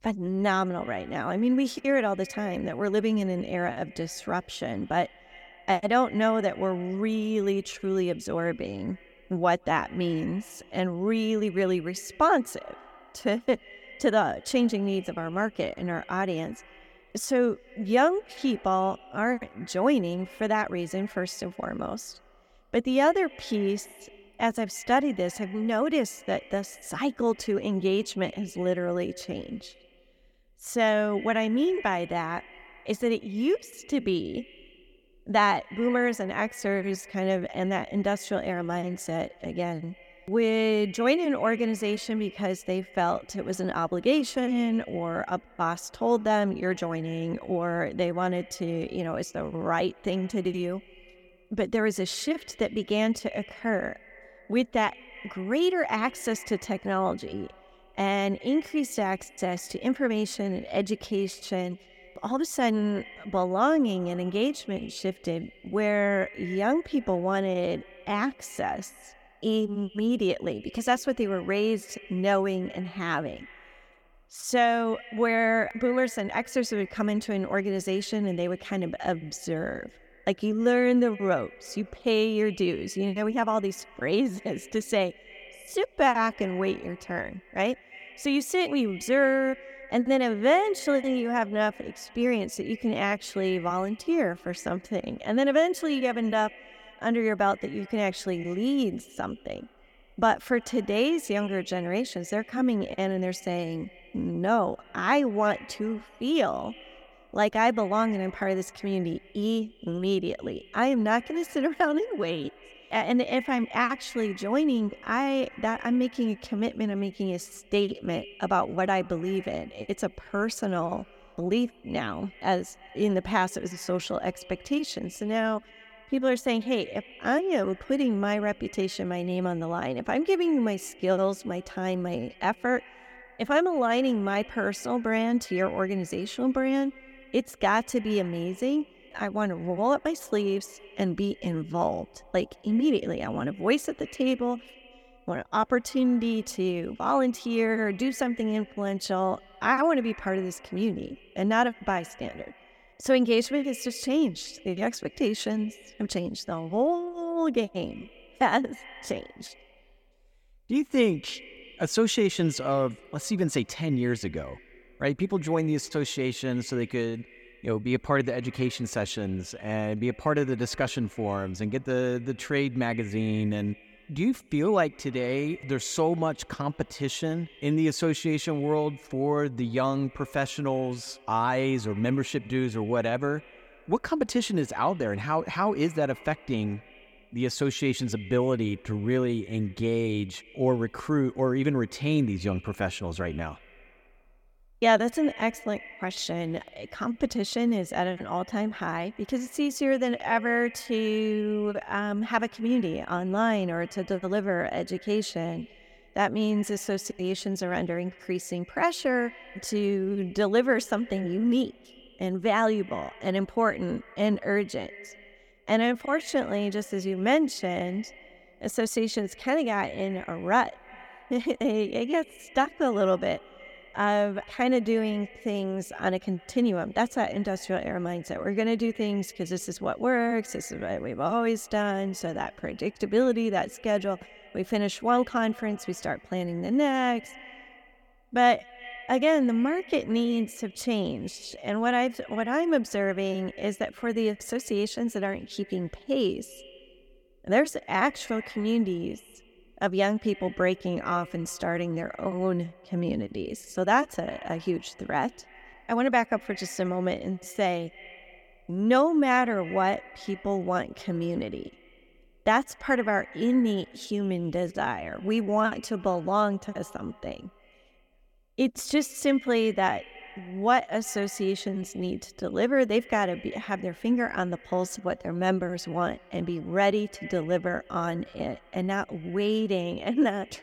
phenomenal right now. I mean, we hear it all the time that we're living in an era of disruption, but I don't know that we're really truly absorbing what that means and really, really responsive to, to the changing needs of our market and our audience. So, young people aren't joining for that reason, first and foremost. But the other piece, as I've studied this, I've noticed that the cycle to engagement has literally changed. So, what I mean by that is that it used to be that boomers and Xers kind of and that industrial era mindset again would join an organization because they felt it was an obligation, or a boss told them you're joining, or they wanted to, you know, it's the right thing to do. But there was a shift that began to occur with that greater access to technology and increased access to information and education. All of a sudden, belonging and engagement shifted. Where young people wanted access immediately because that's what they were raised knowing and having. So, where boomers and Xers would come into an organization and they would kind of observe, like you learn the ropes, you pay your dues. You know, we have all these phrases to say, sit back and wait your turn, right? So you sit and you observe. And then eventually you have enough experience that you can actually volunteer for something. And then eventually you have enough under your belt that you can actually lead something. But for today's younger generations, they're coming in and they're saying, no, I want to feel like I belong and I'm part of this community immediately. I am not going to sit around and wait. And if I'm actually joining, I that I'm making a commitment, I'm making a statement about what I believe in. It's a personal belief now, as in the past it was a social expectation. So now people are saying, hey, if I am putting my reputation, my name on the line, if I'm giving you my skills, my time, my effort, if I'm aligning my personal brand to your organizational brand, it's got to be amazing. I want to roll up my sleeves and be involved like immediately. I want a voice at the table. I want an opportunity to volunteer or do something influential. I want to be part of this community and not a bystander. So, engagement has just changed. The expectations have changed. The whole game has changed. Do you think associations of, let's even say 10 years ago, right? People joined the association so they could you know be a part of the education sessions and be a part of the discussion forums and get the, the trade magazine and do you feel like today there's so much competition in the association world for the young professionals eyes or membership dues or whatever what competition is out there and how, how is that affecting the association's ability to really engage or recruit or even retain these young professionals right now yeah that's an excellent question competition is at an all-time high because it's easier than ever to um, have a community online or to deliver education that means associations are under increasing pressure to deliver something unique and valuable and important and urgent and unfortunately just as you mentioned associations kind of got in a rut they, they get stuck a little bit of kind of doing things on a continuum. That's that industrial era mindset. We're going to do things because this is what works. This is what we've always done. So that predictability, that schedule, we finish one conference, we start planning the next. But again, the market needs have changed. And what I've what I'm observing is that for the associations that aren't keeping pace, there's actual communities. Of young people breaking off and starting their own communities. So that's a, a huge threat. I want to back up for just a moment and say no matter what, people want community. That's part of our innate human desire. We want to belong to something. It's just simply that. What associations need to deliver, they've got to be, have their finger on the pulse of what their members want and be ready to deliver on it and not waiting and not